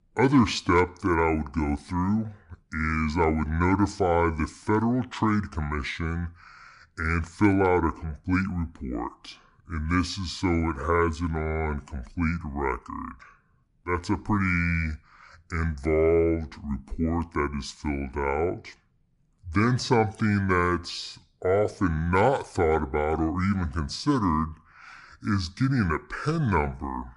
other step that I would go through is I would notify the Federal Trade Commission and fill out a complete report. And this is so it has it on complete record. That's a pretty involved report that is filled out. Then something that's often not thought about or even considered is getting a pen number